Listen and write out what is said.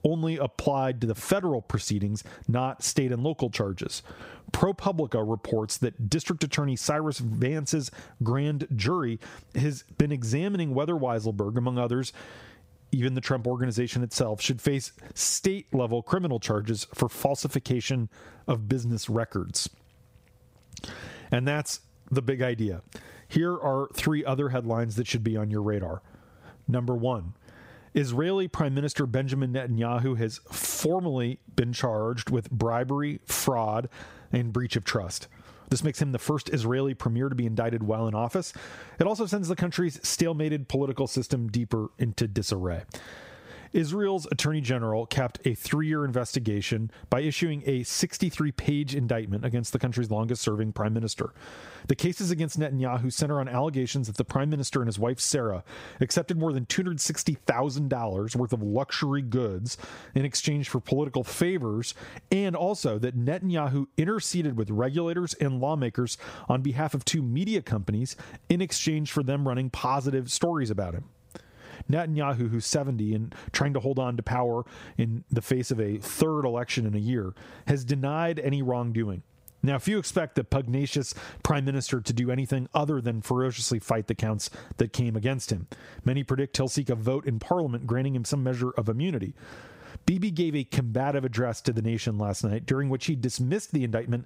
only applied to the federal proceedings, not state and local charges. ProPublica reports that District Attorney Cyrus Vance's grand jury has been examining whether Weiselberg, among others, even the Trump organization itself, should face state level criminal charges for falsification of business records. And that's the big idea. Here are three other headlines that should be on your radar. Number one Israeli Prime Minister Benjamin Netanyahu has formally been charged with bribery, fraud, and breach of trust. This makes him the first Israeli premier to be indicted while in office. It also sends the country's stalemated political system deeper into disarray. Israel's Attorney General capped a three year investigation by issuing a 63 page indictment against the country's longest serving prime minister. The cases against Netanyahu center on allegations that the prime minister and his wife, Sarah, accepted more than $260,000 worth of luxury goods in exchange for political favors, and also that Netanyahu interceded with regulators and lawmakers on behalf of two media companies in exchange for them running positive stories about him. Netanyahu, who's 70 and trying to hold on to power in the face of a third election in a year, has denied any wrongdoing. Now, if you expect that pugnacious, prime minister to do anything other than ferociously fight the counts that came against him many predict he'll seek a vote in parliament granting him some measure of immunity bibi gave a combative address to the nation last night during which he dismissed the indictment